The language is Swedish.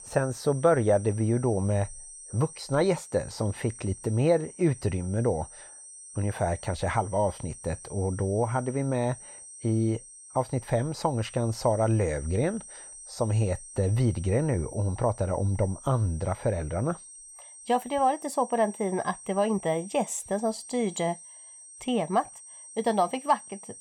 Sen så började vi ju då med vuxna gäster som fick lite mer utrymme då. Ungefär kanske halva avsnittet och då hade vi med i avsnitt fem sångerskan Sara Lövgren som heter Vidgren nu och hon pratade om de andra föräldrarna. Ja, för det var lite så på den tiden att det var inte gästen som styrde temat. Utan de fick vackert